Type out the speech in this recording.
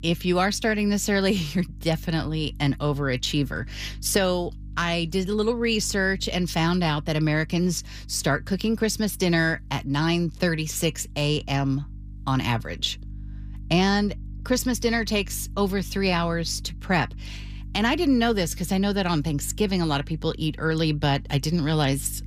if you are starting this early you're definitely an overachiever so i did a little research and found out that americans start cooking christmas dinner at 9:36 a.m. on average and christmas dinner takes over 3 hours to prep and I didn't know this cuz I know that on Thanksgiving a lot of people eat early but I didn't realize